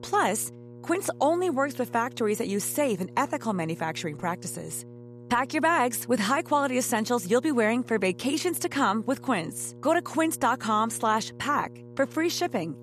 Plus, Quince only works with factories that use safe and ethical manufacturing practices. Pack your bags with high quality essentials you'll be wearing for vacations to come with Quince. Go to quince.com/pack for free shipping